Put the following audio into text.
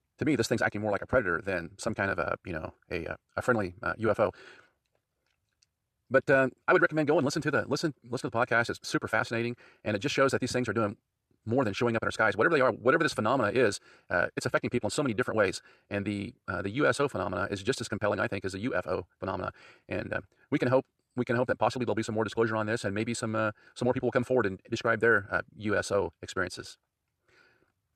To me, this thing's acting more like a predator than some kind of a you know a, a friendly uh, UFO. But um, I would recommend going and listen to the listen listen to the podcast. It's super fascinating, and it just shows that these things are doing more than showing up in our skies whatever they are whatever this phenomena is uh, it's affecting people in so many different ways and the uh, the uso phenomena is just as compelling i think as the ufo phenomena and um, we can hope we can hope that possibly there'll be some more disclosure on this and maybe some uh, some more people will come forward and describe their uh, uso experiences